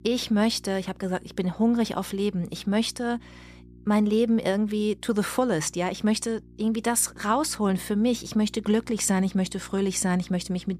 Ich möchte, ich habe gesagt, ich bin hungrig auf Leben. Ich möchte mein Leben irgendwie to the fullest, ja. Ich möchte irgendwie das rausholen für mich. Ich möchte glücklich sein. Ich möchte fröhlich sein. Ich möchte mich mit